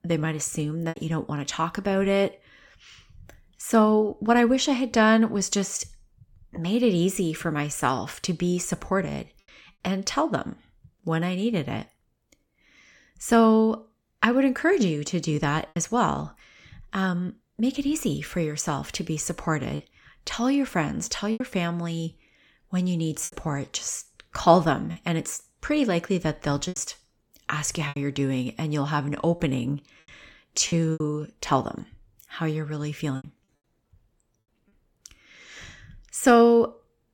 they might assume that you don't want to talk about it. So, what I wish I had done was just made it easy for myself to be supported and tell them when I needed it. So, I would encourage you to do that as well. Um, make it easy for yourself to be supported. Tell your friends, tell your family when you need support. Just call them, and it's pretty likely that they'll just ask you how you're doing and you'll have an opening to tell them how you're really feeling so